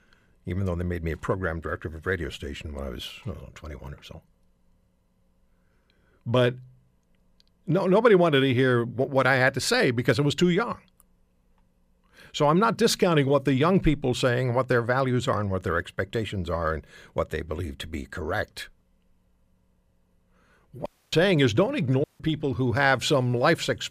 even though they made me a program director of a radio station when I was oh, twenty-one or so. But. No, nobody wanted to hear what I had to say because it was too young so I'm not discounting what the young people are saying what their values are and what their expectations are and what they believe to be correct what saying is don't ignore people who have some life's